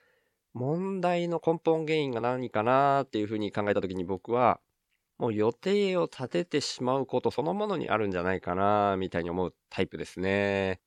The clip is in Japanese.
、問題の根本原因が何かなっていうふうに考えた時に僕は、もう予定を立ててしまうことそのものにあるんじゃないかなみたいに思うタイプですね